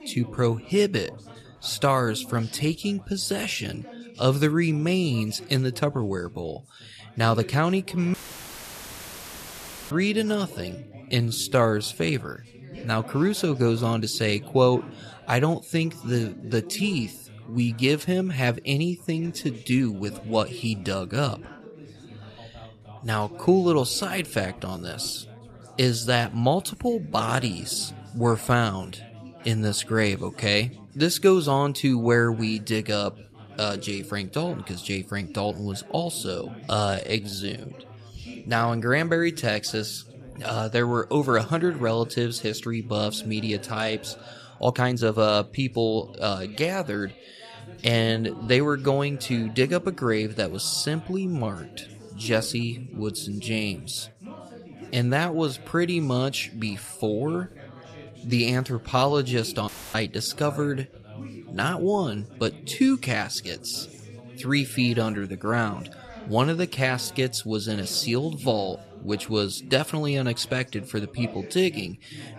to prohibit stars from taking possession of the remains in the tupperware bowl now the county commissioners 3 to nothing in star's favor now caruso goes on to say quote i don't think the the teeth we give him have anything to do with what he dug up now cool little side fact on this is that multiple bodies were found in this grave okay this goes on to where we dig up uh, J. Frank Dalton, because J. Frank Dalton was also uh, exhumed. Now, in Granbury, Texas, uh, there were over a hundred relatives, history buffs, media types, all kinds of uh, people uh, gathered, and they were going to dig up a grave that was simply marked Jesse Woodson James, and that was pretty much before the anthropologist on site discovered. Not one, but two caskets, three feet under the ground. One of the caskets was in a sealed vault, which was definitely unexpected for the people digging,